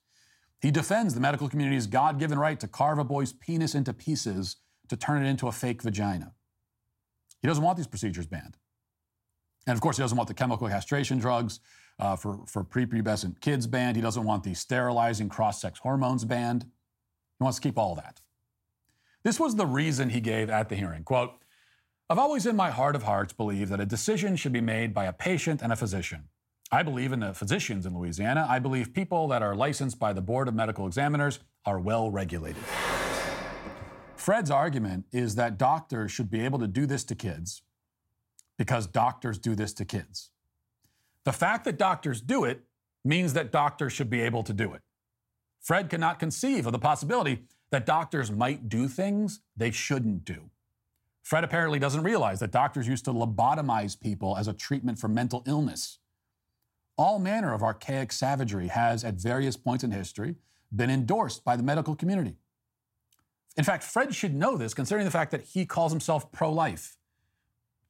He defends the medical community's God given right to carve a boy's penis into pieces to turn it into a fake vagina. He doesn't want these procedures banned. And of course, he doesn't want the chemical castration drugs. Uh, for, for prepubescent kids banned. He doesn't want the sterilizing cross-sex hormones banned. He wants to keep all that. This was the reason he gave at the hearing. Quote, I've always in my heart of hearts believed that a decision should be made by a patient and a physician. I believe in the physicians in Louisiana. I believe people that are licensed by the Board of Medical Examiners are well regulated. Fred's argument is that doctors should be able to do this to kids because doctors do this to kids. The fact that doctors do it means that doctors should be able to do it. Fred cannot conceive of the possibility that doctors might do things they shouldn't do. Fred apparently doesn't realize that doctors used to lobotomize people as a treatment for mental illness. All manner of archaic savagery has, at various points in history, been endorsed by the medical community. In fact, Fred should know this considering the fact that he calls himself pro life.